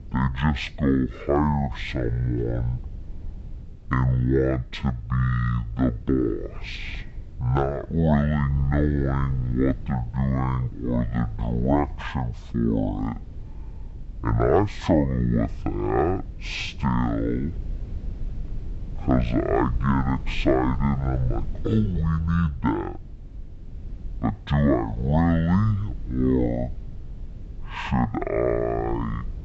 they just go hire someone and want to be the boss, not really knowing what they're doing or the direction for it. And I struggle with that still because I get excited and I'm like, oh, we need that. But do I really, or should I